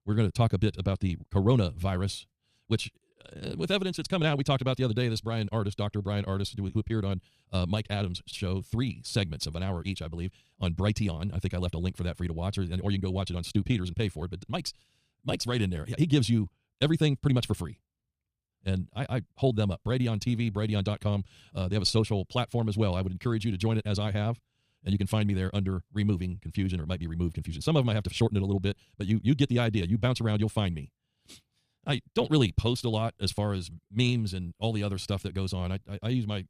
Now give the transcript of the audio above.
we're going to talk a bit about the coronavirus, which, uh, with evidence, it's coming out. We talked about the other day this Brian artist, Doctor Brian artist, who appeared on. Uh, Mike Adams' show, three segments of an hour each, I believe, on Brighteon. I think I left a link for that for you to watch, or or you can go watch it on Stu Peters and pay for it. But Mike's Mike's right in there. He, he gives you everything pretty much for free. And I, I hold them up Brighteon TV, brighteon.com. Uh, They have a social platform as well. I would encourage you to join it as I have. And you can find me there under removing confusion, or it might be remove confusion. Some of them I have to shorten it a little bit, but you you get the idea. You bounce around, you'll find me. I don't really post a lot as far as memes and all the other stuff that goes on. I, I, I use my